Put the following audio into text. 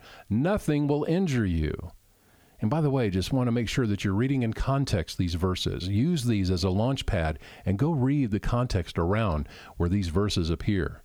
Nothing will injure you." And by the way, just want to make sure that you're reading in context these verses. Use these as a launch pad and go read the context around where these verses appear.